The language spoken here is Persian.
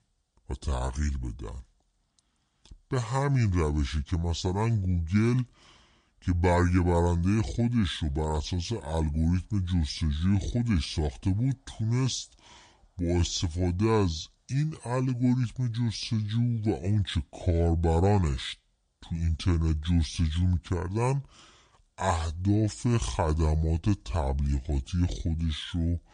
و تغییر بدن به همین روشه که مثلا گوگل که برگ برنده خودش رو بر اساس الگوریتم جستجوی خودش ساخته بود تونست با استفاده از این الگوریتم جستجو و اونچه کاربرانش تو اینترنت جستجو میکردن اهداف خدمات تبلیغاتی خودش رو